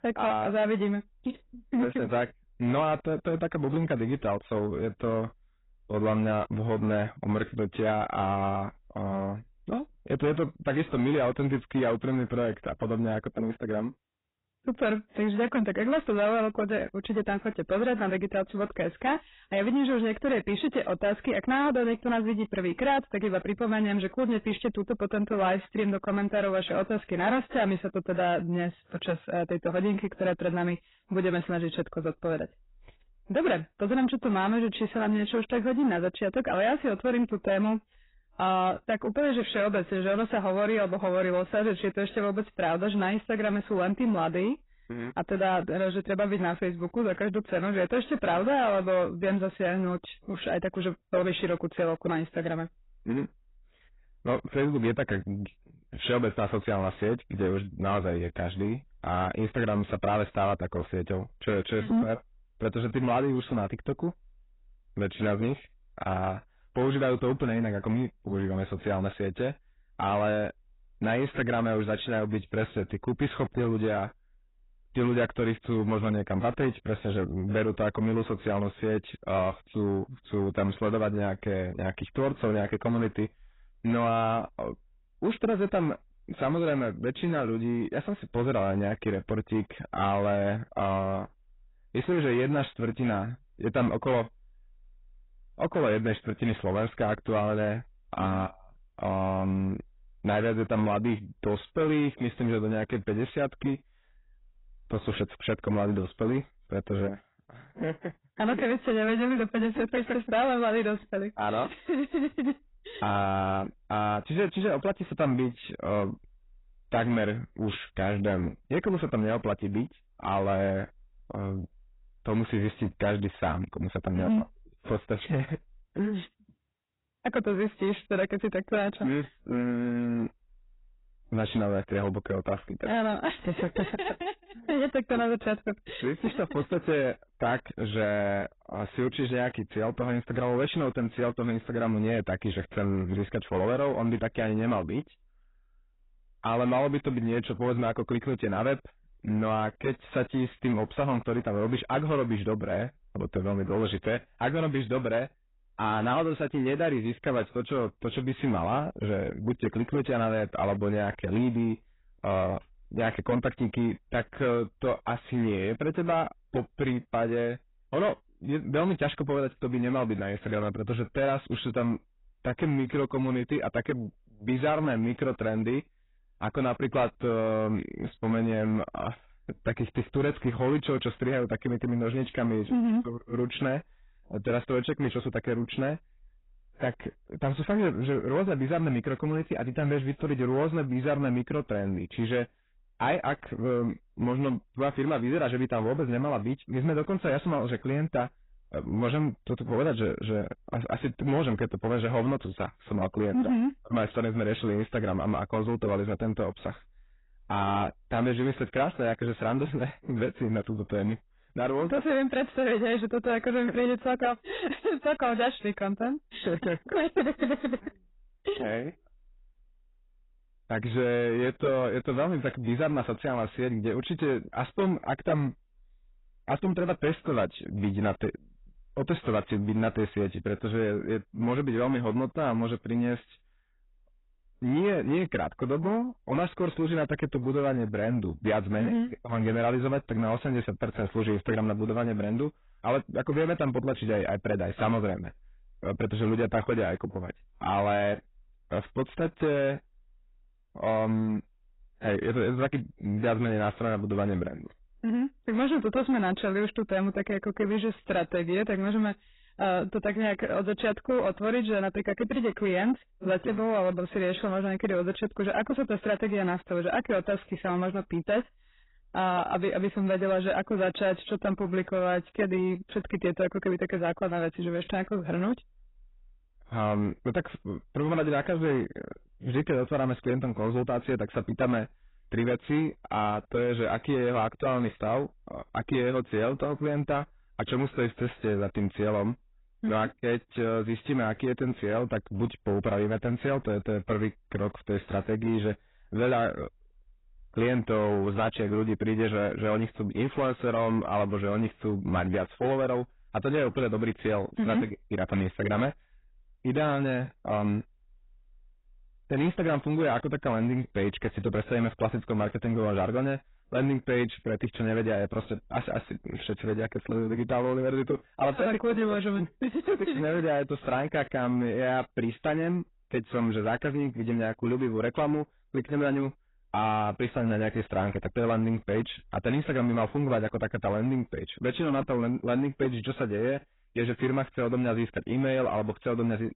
Tak, a závidíme. Presne tak. No a to, to je taká bublinka digitálcov. So je to, podľa mňa vhodné omrknutia a, a no. No, je, to, je to, takisto milý, autentický a úprimný projekt a podobne ako ten Instagram. Super, takže ďakujem. Tak ak vás to zaujalo, kľudne, určite tam chodte pozrieť na digitalcu.sk a ja vidím, že už niektoré píšete otázky. Ak náhodou niekto nás vidí prvýkrát, tak iba pripomeniem, že kľudne píšte túto po tento live stream do komentárov vaše otázky narastia a my sa to teda dnes počas tejto hodinky, ktoré pred nami, budeme snažiť všetko zodpovedať. Dobre, pozerám, čo tu máme, že či sa nám niečo už tak hodí na začiatok, ale ja si otvorím tú tému, uh, tak úplne, že všeobecne, že ono sa hovorí, alebo hovorilo sa, že či je to ešte vôbec pravda, že na Instagrame sú len tí mladí uh-huh. a teda, že treba byť na Facebooku za každú cenu, že je to ešte pravda, alebo viem zasiahnuť už aj takú, že veľmi širokú cieľovku na Instagrame. Uh-huh. No, Facebook je taká všeobecná sociálna sieť, kde už naozaj je každý a Instagram sa práve stáva takou sieťou, čo je, čo je uh-huh. super pretože tí mladí už sú na TikToku, väčšina z nich, a používajú to úplne inak ako my, používame sociálne siete, ale na Instagrame už začínajú byť presne tí kúpi schopní ľudia, tí ľudia, ktorí chcú možno niekam patriť, presne, že berú to ako milú sociálnu sieť a chcú, chcú tam sledovať nejaké, nejakých tvorcov, nejaké komunity. No a už teraz je tam samozrejme väčšina ľudí, ja som si pozeral aj nejaký reportík, ale... Myslím, že jedna štvrtina, je tam okolo, okolo jednej štvrtiny Slovenska aktuálne a um, najviac je tam mladých dospelých, myslím, že do nejakej 50 To sú všetko, mladí dospelí, pretože... Áno, keby ste nevedeli, do 50 ste stále mladí dospelí. Áno. A, a čiže, čiže, oplatí sa tam byť o, takmer už každému. Niekomu sa tam neoplatí byť, ale o, to musí zistiť každý sám, komu sa tam neoplatí. Ako to zistíš, teda keď si takto načal? Mm, začíname aj tie hlboké otázky. Áno. Teda. je takto to na začiatku. Zistíš to v podstate tak, že si určíš nejaký cieľ toho Instagramu. Väčšinou ten cieľ toho Instagramu nie je taký, že chcem získať followerov. On by taký ani nemal byť. Ale malo by to byť niečo, povedzme, ako kliknutie na web, No a keď sa ti s tým obsahom, ktorý tam robíš, ak ho robíš dobre, lebo to je veľmi dôležité, ak ho robíš dobre a náhodou sa ti nedarí získavať to, čo, to, čo by si mala, že buďte kliknutia na web, alebo nejaké lídy, uh, nejaké kontaktíky, tak to asi nie je pre teba. Po prípade, ono je veľmi ťažko povedať, kto by nemal byť na Instagrame, pretože teraz už sú tam také mikrokomunity a také bizárne mikrotrendy, ako napríklad spomeniem takých tých tureckých holičov, čo strihajú takými tými nožničkami, že sú mm-hmm. ručné, teraz stovičekmi, čo sú také ručné, tak tam sú fakt, že, že rôzne bizarné mikrokomunity a ty tam vieš vytvoriť rôzne bizarné mikrotrendy. Čiže aj ak v, možno tvoja firma vyzerá, že by tam vôbec nemala byť, my sme dokonca, ja som mal, že klienta môžem toto povedať, že, že asi, asi t- môžem, keď to poviem, že hovnocu sa som mal klienta, mm-hmm. aj s ktorým sme rešili Instagram a, ma, a konzultovali sme tento obsah. A tam vieš vymyslieť krásne, akože srandovné veci na túto tému. Na to si viem predstaviť, aj že toto akože mi príde celkom ďašný kontent. hey. Takže je to, je to veľmi tak bizarná sociálna sieť, kde určite aspoň ak tam aspoň treba testovať byť na te, Otestovať si byť na tej sieti, pretože je, je, môže byť veľmi hodnotná a môže priniesť, nie je krátkodobo, ona skôr slúži na takéto budovanie brandu, viac menej, len mm-hmm. generalizovať, tak na 80% slúži Instagram na budovanie brandu, ale ako vieme tam potlačiť aj, aj predaj, samozrejme, pretože ľudia tam chodia aj kupovať, ale v podstate um, hey, je, to, je to taký viac menej nástroj na budovanie brandu. Uh-huh. Tak možno toto sme načali, už tú tému také ako keby, že stratégie, tak môžeme uh, to tak nejak od začiatku otvoriť, že napríklad, keď príde klient za tebou, alebo si riešil možno niekedy od začiatku, že ako sa tá stratégia nastavuje, že aké otázky sa ma možno pýtať, a aby, aby som vedela, že ako začať, čo tam publikovať, kedy, všetky tieto ako keby také základné veci, že vieš ako nejako zhrnúť? Um, no tak, v prvom rade, na každej, vždy, keď otvárame s klientom konzultácie, tak sa pýtame, Tri veci a to je, že aký je jeho aktuálny stav, aký je jeho cieľ toho klienta a čo mu stojí v ceste za tým cieľom. Mm-hmm. No a keď zistíme, aký je ten cieľ, tak buď poupravíme ten cieľ, to je to je prvý krok v tej stratégii, že veľa klientov, značiek ľudí príde, že, že oni chcú byť influencerom, alebo že oni chcú mať viac followerov, a to nie je úplne dobrý cieľ mm-hmm. strategicky na tom Instagrame. Ideálne. Um, ten Instagram funguje ako taká landing page, keď si to predstavíme v klasickom marketingovom žargone. Landing page pre tých, čo nevedia, je proste, asi, asi všetci vedia, keď sledujú digitálnu univerzitu. Ale pre tých, tých, pre tých, ktorí nevedia, je to stránka, kam ja pristanem, keď som že zákazník, vidím nejakú ľubivú reklamu, kliknem na ňu a pristanem na nejakej stránke. Tak to je landing page. A ten Instagram by mal fungovať ako taká tá landing page. Väčšinou na to landing page, čo sa deje, je, že firma chce odo mňa získať e-mail alebo chce odo mňa